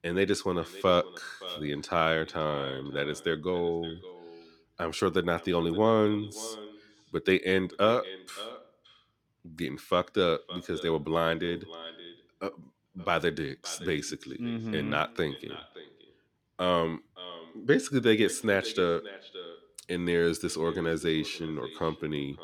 And they just want to fuck the entire time. That is their goal. I'm sure they're not the only ones, but they end up getting fucked up because they were blinded uh, by their dicks basically mm-hmm. and not thinking. Um, basically they get snatched up and there is this organization or company